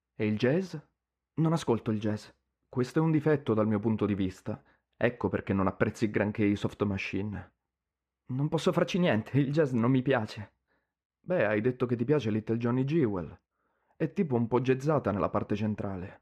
E il jazz? Non ascolto il jazz. Questo è un difetto dal mio punto di vista. Ecco perché non apprezzi granché i soft machine. Non posso farci niente, il jazz non mi piace. Beh, hai detto che ti piace Little Johnny Jewel È tipo un po' jazzata nella parte centrale.